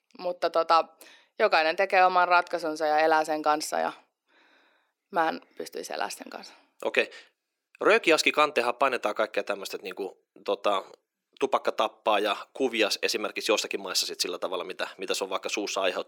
mutta tuota, jokainen tekee oman ratkaisunsa ja elää sen kanssa ja mä en pystyisi elää sen kanssa. Okei. Okay. kantehan painetaan kaikkea tämmöistä, niinku, tota, tupakka tappaa ja kuvias esimerkiksi jossakin maissa sillä tavalla, mitä, mitä, se on vaikka suussa